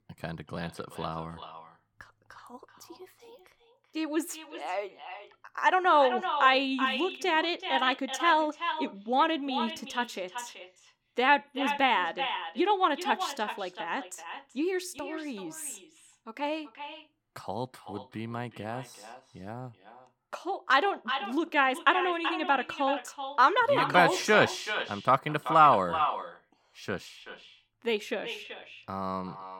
I kind of glance at flower. Cult? Do you think it was? Bad. I don't know. I looked at it and I could tell it wanted me to touch it. That was bad. You don't want to touch stuff like that. You hear stories. Okay? Cult would be my guess. Yeah. Cult I don't look guys. I don't know anything about a cult. I'm not you in a cult. But shush. I'm talking to Flower. Shush. They shush. Um,